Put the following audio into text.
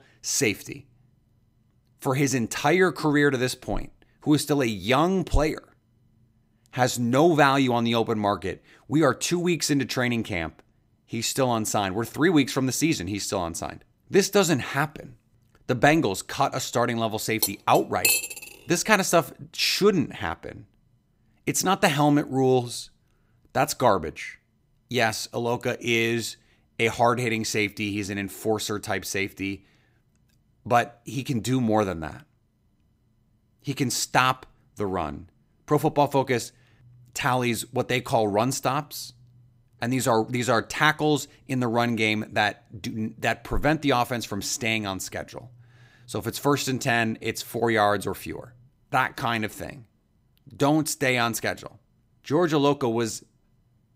safety for his entire career to this point, who is still a young player, has no value on the open market. We are two weeks into training camp. He's still unsigned. We're three weeks from the season. He's still unsigned. This doesn't happen. The Bengals cut a starting level safety outright. This kind of stuff shouldn't happen. It's not the helmet rules. That's garbage. Yes, Aloka is a hard-hitting safety. He's an enforcer type safety, but he can do more than that. He can stop the run. Pro Football Focus tallies what they call run stops, and these are these are tackles in the run game that do, that prevent the offense from staying on schedule. So, if it's first and 10, it's four yards or fewer. That kind of thing. Don't stay on schedule. Georgia Loco was